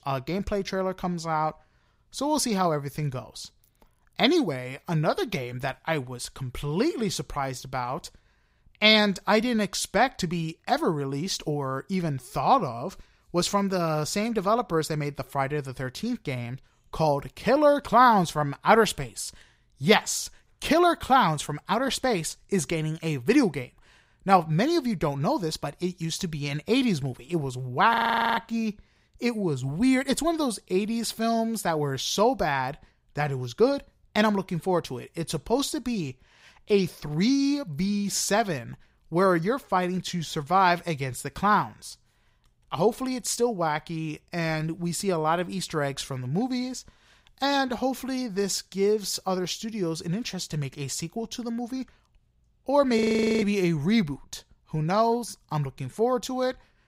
a gameplay trailer comes out. So we'll see how everything goes. Anyway, another game that I was completely surprised about, and I didn't expect to be ever released or even thought of, was from the same developers that made the Friday the 13th game called Killer Clowns from Outer Space. Yes! Killer Clowns from Outer Space is gaining a video game. Now, many of you don't know this, but it used to be an 80s movie. It was wacky, it was weird. It's one of those 80s films that were so bad that it was good, and I'm looking forward to it. It's supposed to be a 3B7 where you're fighting to survive against the clowns. Hopefully, it's still wacky, and we see a lot of Easter eggs from the movies and hopefully this gives other studios an interest to make a sequel to the movie or maybe a reboot who knows i'm looking forward to it